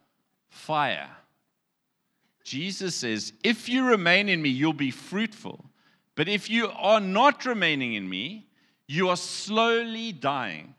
fire. Jesus says, If you remain in me, you'll be fruitful. But if you are not remaining in me, you are slowly dying